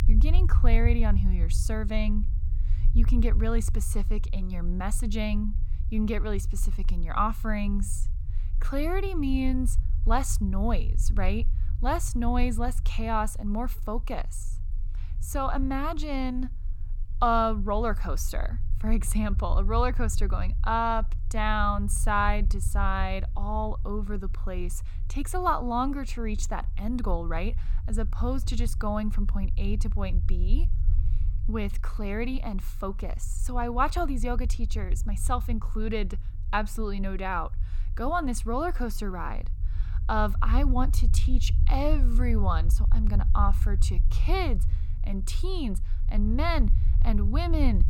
You're getting clarity on who you're serving. You can get really specific in your messaging. You can get really specific in your offerings. Clarity means less noise, right? Less noise, less chaos and more focus. So imagine a roller coaster. For example, a roller coaster going up, down, side to side, all over the place takes a lot longer to reach that end goal, right? As opposed to just going from point A to point B with clarity and focus. So I watch all these yoga teachers, myself included, absolutely no doubt, go on this roller coaster ride of I want to teach everyone. So I'm going to offer to kids and teens and men and women